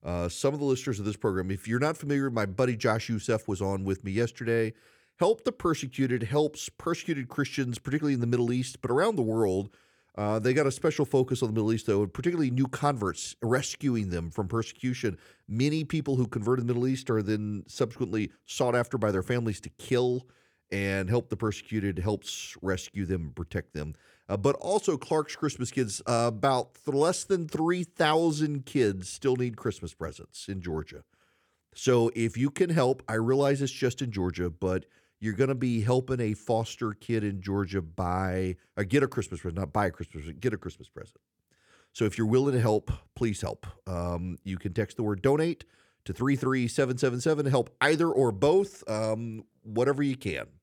Uh, some of the listeners of this program, if you're not familiar, my buddy Josh Youssef was on with me yesterday. Help the persecuted, helps persecuted Christians, particularly in the Middle East, but around the world. Uh, they got a special focus on the Middle East, though, particularly new converts, rescuing them from persecution. Many people who convert in the Middle East are then subsequently sought after by their families to kill. And Help the Persecuted helps rescue them protect them. Uh, but also Clark's Christmas Kids, uh, about th- less than 3,000 kids still need Christmas presents in Georgia. So if you can help, I realize it's just in Georgia, but you're going to be helping a foster kid in Georgia buy, uh, get a Christmas present, not buy a Christmas present, get a Christmas present. So if you're willing to help, please help. Um, you can text the word DONATE to 33777 to help either or both um, whatever you can